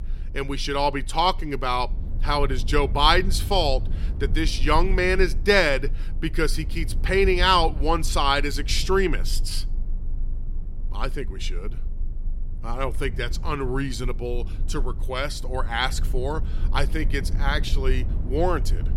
and we should all be talking about how it is Joe Biden's fault that this young man is dead because he keeps painting out one side as extremists. I think we should. I don't think that's unreasonable to request or ask for. I think it's actually warranted